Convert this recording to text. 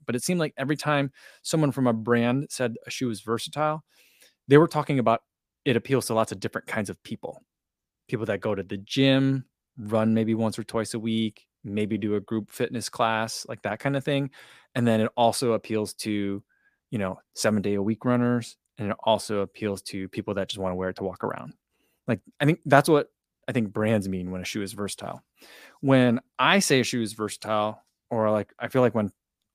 but it seemed like every time someone from a brand said a shoe is versatile, they were talking about it appeals to lots of different kinds of people, people that go to the gym. Run maybe once or twice a week, maybe do a group fitness class, like that kind of thing. And then it also appeals to, you know, seven day a week runners. And it also appeals to people that just want to wear it to walk around. Like, I think that's what I think brands mean when a shoe is versatile. When I say a shoe is versatile, or like I feel like when